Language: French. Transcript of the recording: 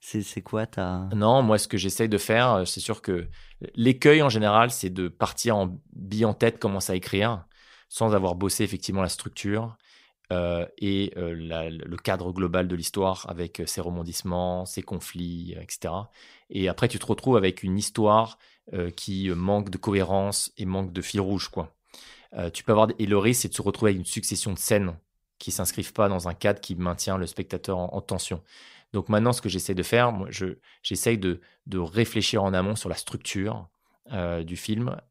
C'est, c'est quoi, ta... Non, moi, ce que j'essaye de faire, c'est sûr que, L'écueil en général, c'est de partir en bille en tête, commencer à écrire, sans avoir bossé effectivement la structure euh, et euh, la, le cadre global de l'histoire avec ses rebondissements, ses conflits, etc. Et après, tu te retrouves avec une histoire euh, qui manque de cohérence et manque de fil rouge. Quoi. Euh, tu peux avoir des... Et le risque, c'est de se retrouver avec une succession de scènes qui s'inscrivent pas dans un cadre qui maintient le spectateur en, en tension. Donc maintenant, ce que j'essaie de faire, moi, je, j'essaie de, de réfléchir en amont sur la structure euh, du film